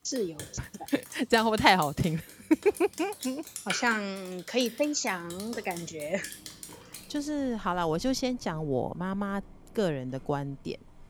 自由自在，这样会不会太好听了？好像可以分享的感觉。就是好了，我就先讲我妈妈个人的观点。